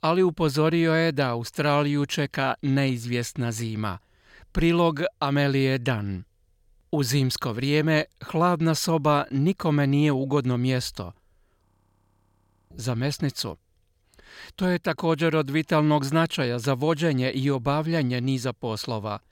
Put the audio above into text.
ali upozorio je da Australiju čeka neizvjesna zima. Prilog Amelije Dan. U zimsko vrijeme hladna soba nikome nije ugodno mjesto, za mesnicu. To je također od vitalnog značaja za vođenje i obavljanje niza poslova,